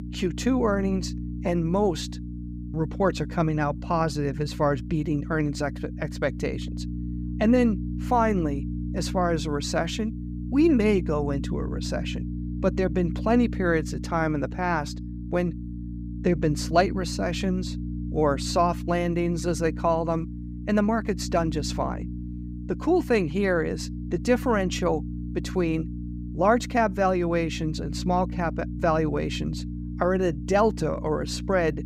q2 earnings and most reports are coming out positive as far as beating earnings ex- expectations and then finally as far as a recession we may go into a recession but there've been plenty of periods of time in the past when there've been slight recessions or soft landings as they call them and the markets done just fine the cool thing here is the differential between Large cap valuations and small cap valuations are at a delta or a spread